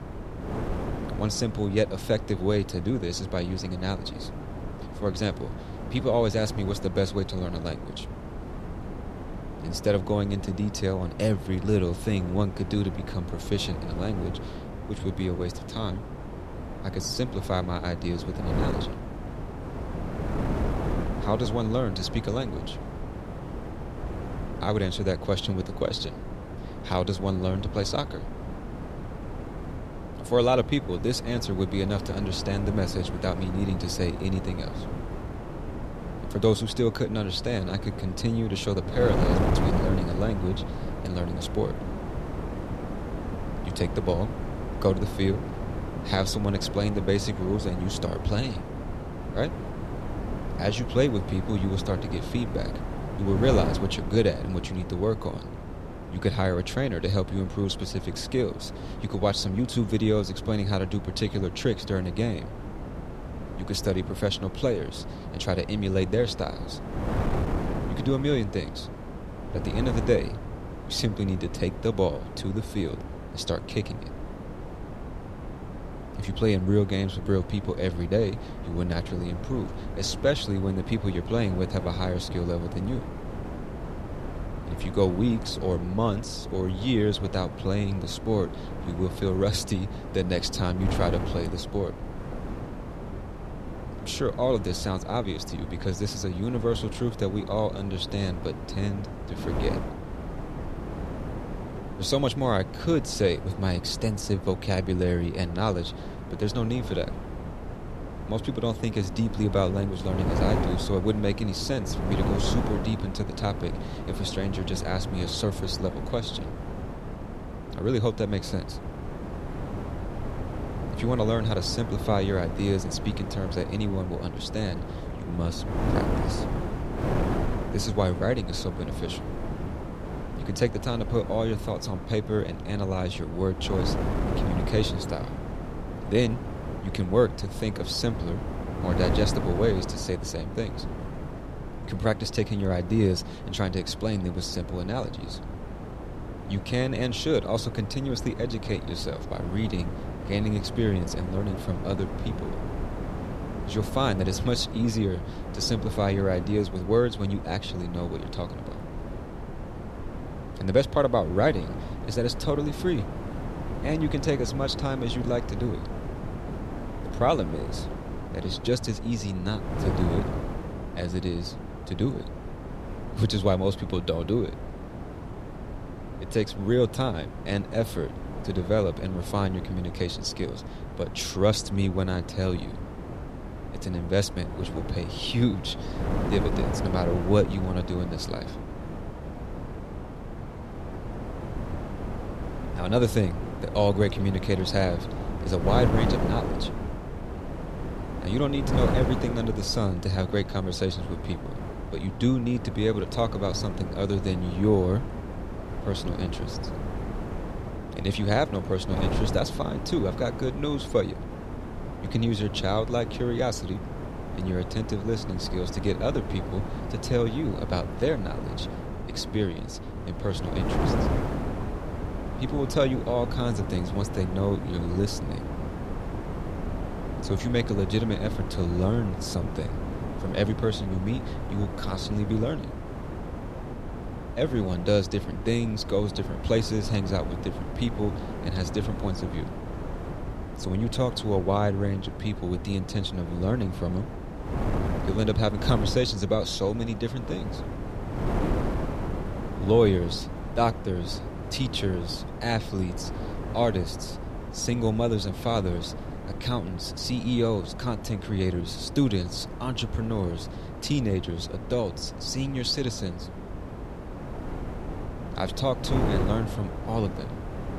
And one simple yet effective way to do this is by using analogies. For example, people always ask me what's the best way to learn a language. Instead of going into detail on every little thing one could do to become proficient in a language, which would be a waste of time, I could simplify my ideas with an analogy. How does one learn to speak a language? I would answer that question with the question How does one learn to play soccer? For a lot of people, this answer would be enough to understand the message without me needing to say anything else. For those who still couldn't understand, I could continue to show the parallels between learning a language and learning a sport. You take the ball, go to the field, have someone explain the basic rules, and you start playing, right? As you play with people, you will start to get feedback. You will realize what you're good at and what you need to work on. You could hire a trainer to help you improve specific skills. You could watch some YouTube videos explaining how to do particular tricks during a game. You could study professional players and try to emulate their styles. You could do a million things, but at the end of the day, you simply need to take the ball to the field and start kicking it. If you play in real games with real people every day, you will naturally improve, especially when the people you're playing with have a higher skill level than you. And if you go weeks or months or years without playing the sport, you will feel rusty the next time you try to play the sport. I'm sure all of this sounds obvious to you because this is a universal truth that we all understand but tend to forget. There's so much more I could say with my extensive vocabulary and knowledge, but there's no need for that. Most people don't think as deeply about language learning as I do, so it wouldn't make any sense for me to go super deep into the topic if a stranger just asked me a surface level question. I really hope that makes sense. If you want to learn how to simplify your ideas and speak in terms that anyone will understand, you must practice. This is why writing is so beneficial. You can take the time to put all your thoughts on paper and analyze your word choice and communication style. Then you can work to think of simpler, more digestible ways to say the same things. You can practice taking your ideas and trying to explain them with simple analogies. You can and should also continuously educate yourself by reading. Gaining experience and learning from other people. Because you'll find that it's much easier to simplify your ideas with words when you actually know what you're talking about. And the best part about writing is that it's totally free and you can take as much time as you'd like to do it. The problem is that it's just as easy not to do it as it is to do it, which is why most people don't do it. It takes real time and effort. To develop and refine your communication skills. But trust me when I tell you, it's an investment which will pay huge dividends no matter what you want to do in this life. Now, another thing that all great communicators have is a wide range of knowledge. Now, you don't need to know everything under the sun to have great conversations with people, but you do need to be able to talk about something other than your personal interests. And if you have no personal interest, that's fine too. I've got good news for you. You can use your childlike curiosity and your attentive listening skills to get other people to tell you about their knowledge, experience, and personal interests. People will tell you all kinds of things once they know you're listening. So if you make a legitimate effort to learn something from every person you meet, you will constantly be learning. Everyone does different things, goes different places, hangs out with different people, and has different points of view. So, when you talk to a wide range of people with the intention of learning from them, you'll end up having conversations about so many different things lawyers, doctors, teachers, athletes, artists, single mothers and fathers, accountants, CEOs, content creators, students, entrepreneurs, teenagers, adults, senior citizens. I've talked to and learned from all of them